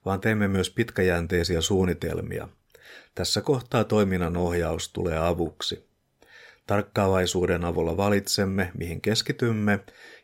vaan teemme myös pitkäjänteisiä suunnitelmia. Tässä kohtaa toiminnan ohjaus tulee avuksi. Tarkkaavaisuuden avulla valitsemme, mihin keskitymme,